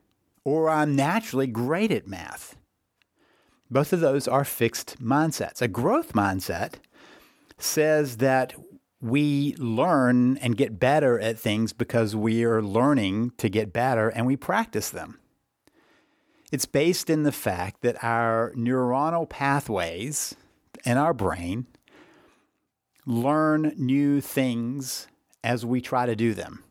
or I'm naturally great at math. Both of those are fixed mindsets. A growth mindset says that we learn and get better at things because we are learning to get better and we practice them it's based in the fact that our neuronal pathways in our brain learn new things as we try to do them.